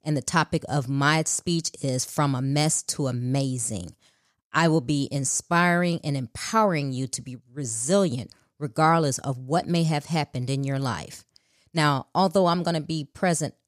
and the topic of my speech is From a Mess to Amazing. I will be inspiring and empowering you to be resilient regardless of what may have happened in your life. Now, although I'm going to be present,